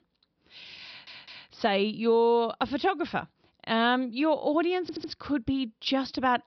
say you're a photographer. Um, Your audience could be just about